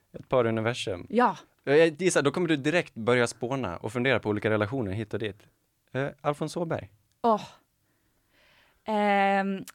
ett par universum? Ja! Lisa, då kommer du direkt börja spåna och fundera på olika relationer Hitta ditt. dit. Äh, Alfons Åberg? Åh! Oh. Um.